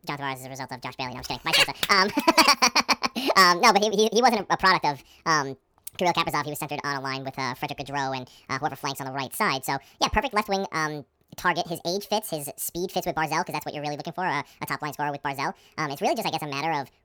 John Tavares is a result of Josh Bailey. No, I'm just kidding, vice ah! versa. Um, yes! um, no, but he he he wasn't a, a product of. Um, Kirill Kaprizov, he was centered on a line with uh, Frederick Gaudreau and uh, whoever flanks on the right side. So yeah, perfect left wing um, target. His age fits, his speed fits with Barzell because that's what you're really looking for—a uh, top line scorer with Barzell. Um, it's really just, I guess, a matter of